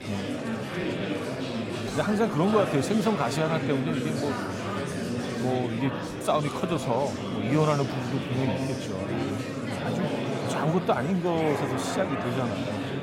네. 근데 항상 그런 거 같아요. 생선 가시 하나 때문에 이게 뭐 뭐, 이게 싸움이 커져서, 뭐, 이혼하는 부부도 분명히 있겠죠. 그죠. 아주, 아주 아무것도 아닌 것에서 시작이 되잖아요. 그죠.